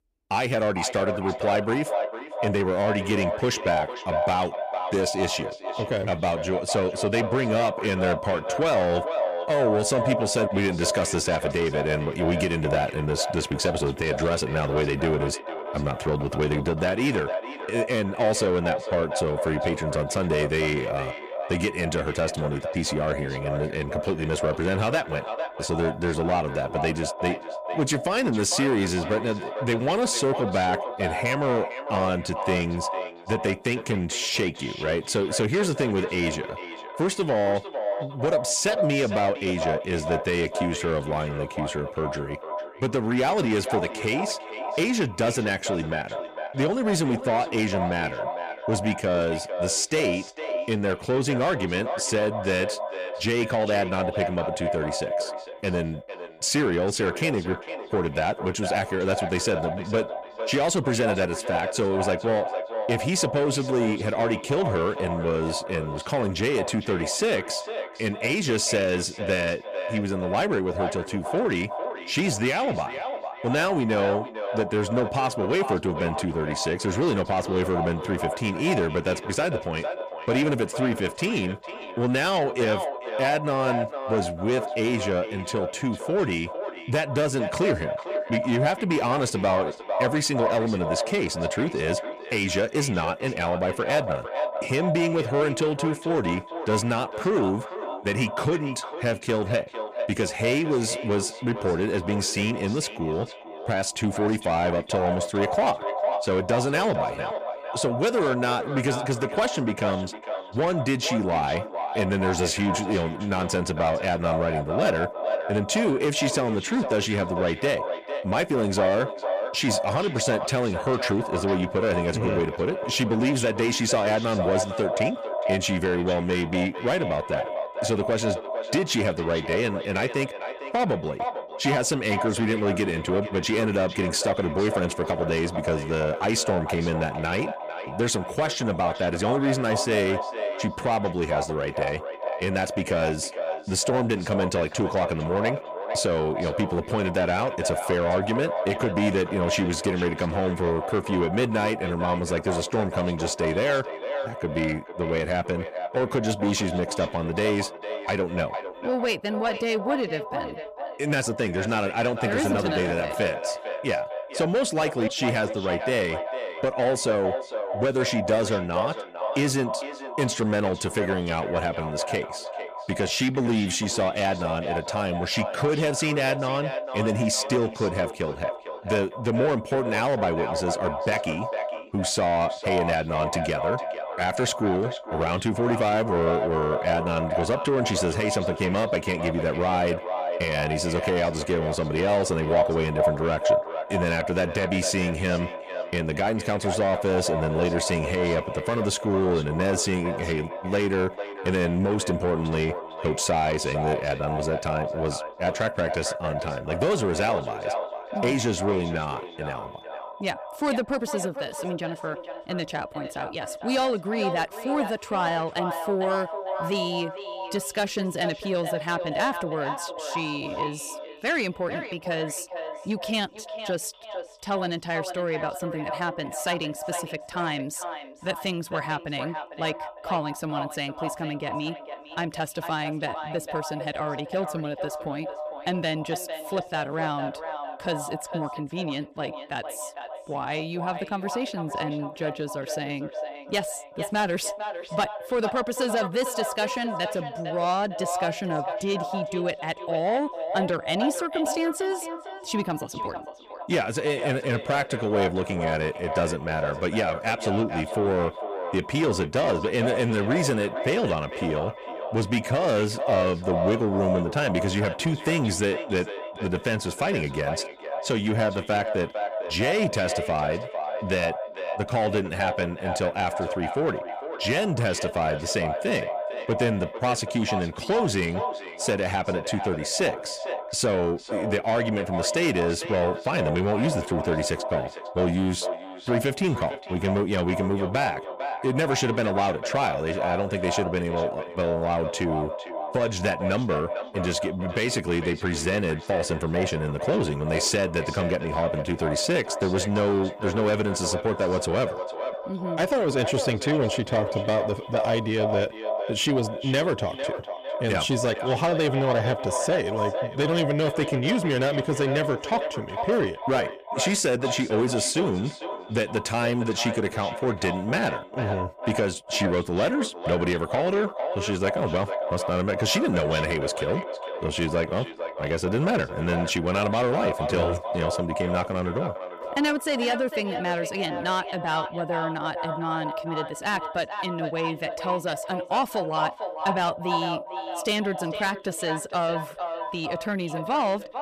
i had already started the reply brief and they were already getting pushback about this issue okay about jo- so so they bring up in their part 12 oh well some people said we didn't discuss this affidavit and we get into that in this this week's episode that they address it now the way they do it is i'm not thrilled with the way they did that either and also in that part so for your patrons on sunday they uh they get into her testimony at the pcr hearing and and completely misrepresent how that went so, there, there's a lot of that, but they just, they, what you find in the series is, Brett, right now they want to circle back and hammer on to things that they think can shake you, right? So, so, here's the thing with Asia. First of all, what upset me about Asia is that they accused her of lying, they accused her of perjury. But the reality is, for the case, Asia doesn't actually matter. The only reason we thought Asia mattered was because the state, in their closing argument, said that Jay called Adnan to pick him up at 236. And then, serial Sarah Koenig, reported that, which was accurate. That's what they said. But she also presented that as fact. So it was like, well, if he supposedly had already killed her and was and was calling Jay at two thirty six, and Asia says that he was in the library with her till two forty, she's the alibi. Well, now we know that there's no possible way for it to have been two thirty six. There's really no possible way for it to have been three fifteen either. But that's beside the point. But even if it's three fifteen, well, now if Adnan was with Asia until 2:40. That doesn't clear him. We, you have to be honest about every single element of this case. And the truth is, Asia is not an alibi for Adnan. Him being with her until 2:40 does not prove that he couldn't have killed Hay, because Hay was was reported as being seen in the school past 2:45 up till almost three o'clock. So it doesn't alibi him. So whether or not, because because the question becomes, one, did she lie? And then there's this huge, you know, nonsense about Adnan writing the letter. And then two, if she's telling the truth, does she have the right day? My feelings are, she's 100 percent telling her truth, is the way you put it. I think that's a mm-hmm. good way to put it. She believes that day she saw Adnan was the 13th, and she very well may be right about that. So the question is, did she have the right day? And and I think probably she had some anchors we didn't really get into it, but she ended up getting stuck at her boyfriend's for a couple of days because the ice storm came in that night. There's some question about that. Is the only reason I say she probably has the right day and that's because the storm didn't come until like 2 o'clock in the morning so you know people have pointed that out it's a fair argument it could be that you know she was getting ready to come home for her curfew at midnight and her mom was like there's a storm coming just stay there that could be the way it happened or it could just be she's mixed up on the days i don't know well wait then what day would it have been and that's the thing there's not an, i don't think there there's another, another day, day. That, that fits yeah so most likely she has the right day but also whether she does or not isn't instrumental to figuring out what happened in this case because she believes she saw adnan at a time where she could have seen adnan and then he still could have killed hay the The more important alibi witnesses are becky who saw hay and adnan together after school around 2.45 where, where adnan goes up to her and she says hey something came up i can't give you that ride and he says okay i'll just give him somebody else and they walk away in different directions and then after that debbie seeing him in the guidance counselor's office, and then later seeing hey up at the front of the school and Inez seeing hey later. And then most importantly, Coach size saying that Adnan was at time was at track practice on time. Like those are his alibis. Mm-hmm. Asia's really not an alibi. Yeah. For the purposes of this, I mean Jennifer in the chat points out, yes, we all agree that for the trial and for the discussions and appeals that happened afterwards, she is very important because you can't just tell an entire story about something that happened citing specific times that things were happening like calling someone and saying please come and get me i'm testifying that this person had already killed someone at this point and then just flip that around cuz it's more convenient like that's why you have the conversations and judges are saying yes this matters but for the purposes of this discussion that's a broad discussion of did he do it at all under any circumstances she becomes less important yeah, in, in a practical way of looking at it, it doesn't matter. But yeah, absolutely, for the appeals, it does. But and, and the reason it failed on appeal was because of the wiggle room in the time, because you have two things that, that the defense was fighting against. So you have the fact that Jay testified that the call didn't happen until after 3.40. Jen testified the same thing. But then the prosecution in closing said it happened at 2.36. So the argument from the state is, well, fine, then we won't use the 236 call. We'll use 315 call. We can move, you know, we can move it back. It never should have been allowed at trial. They, I don't think they should have been able, been allowed to fudge that number and just get, basically they presented false information in the closing when they said that the come get me hop in 236, there was no, there's no evidence to support that whatsoever. Mm-hmm. I thought it was interesting too, when she talked about the, the idea that, that she was never talked to. And yeah. she's like, well, how do they even know what I have to say? Like, they don't even know if they can use me or not because they never talk to me, period. Right. She said that she always assumed that the time that she could account for didn't matter mm-hmm. because she wrote the letters. Nobody ever called her. So she's like, oh, well, must not have met because she didn't know when Hay was killed. So she's like, well, I guess it didn't matter. And then she went on about her life until, yes. you know, somebody came knocking on her door. And I would say the other thing that matters, again, not about whether or not Edmond committed this act, but in a way that tells us an awful lot about the standards and practices of the attorneys involved